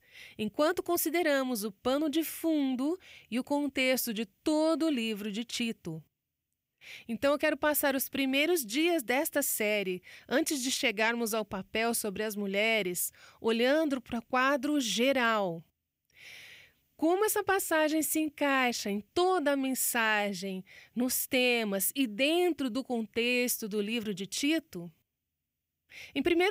Enquanto consideramos o pano de fundo e o contexto de todo o livro de Tito, então eu quero passar os primeiros dias desta série, antes de chegarmos ao papel sobre as mulheres, olhando para o quadro geral. Como essa passagem se encaixa em toda a mensagem, nos temas e dentro do contexto do livro de Tito? Em